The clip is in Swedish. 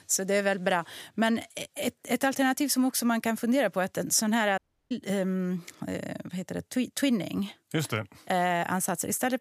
Så det är väl bra. Men ett, ett alternativ som också man kan fundera på är en sån här eh, twinning-ansats. Eh,